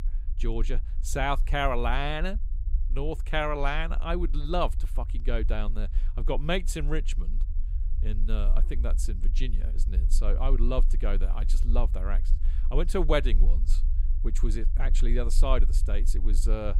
georgia south carolina north carolina i would love to fucking go down there i've got mates in richmond in uh, i think that's in virginia isn't it so i would love to go there i just love their accents i went to a wedding once which was actually the other side of the states it was uh